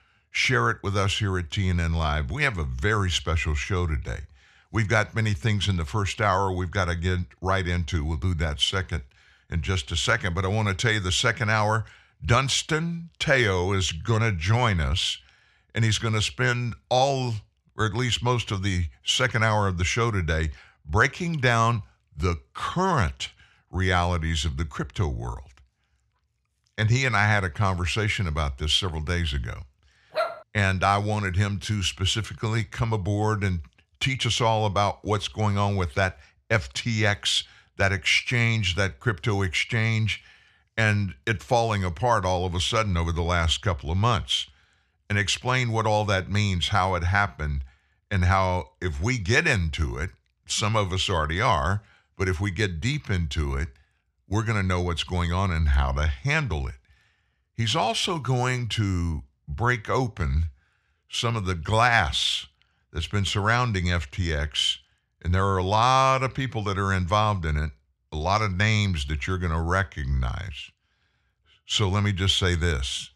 share it with us here at TNN Live. We have a very special show today. We've got many things in the first hour we've got to get right into. We'll do that second in just a second, but I want to tell you the second hour, Dunstan Teo is gonna join us, and he's gonna spend all or at least most of the second hour of the show today, breaking down the current realities of the crypto world. And he and I had a conversation about this several days ago. And I wanted him to specifically come aboard and teach us all about what's going on with that FTX, that exchange, that crypto exchange, and it falling apart all of a sudden over the last couple of months. And explain what all that means, how it happened, and how if we get into it, some of us already are, but if we get deep into it, we're gonna know what's going on and how to handle it. He's also going to break open some of the glass that's been surrounding FTX. And there are a lot of people that are involved in it, a lot of names that you're gonna recognize. So let me just say this